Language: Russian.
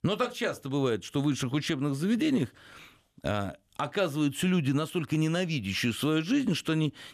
Но так часто бывает, что в высших учебных заведениях оказываются люди настолько ненавидящие свою жизнь, что они